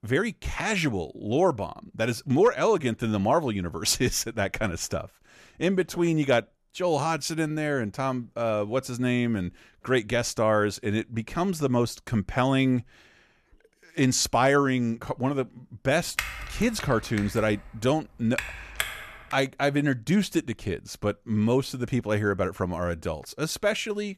very casual lore bomb that is more elegant than the marvel universe is that kind of stuff in between you got Joel Hodgson in there and Tom, uh, what's his name, and great guest stars, and it becomes the most compelling, inspiring, one of the best kids cartoons that I don't. Know. I I've introduced it to kids, but most of the people I hear about it from are adults, especially